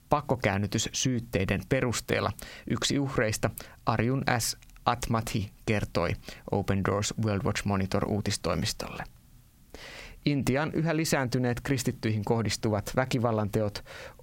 pakkokäännytys syytteiden perusteella. Yksi uhreista, Arjun S. Atmathi, kertoi Open Doors World Watch Monitor uutistoimistolle. Intian yhä lisääntyneet kristittyihin kohdistuvat väkivallan teot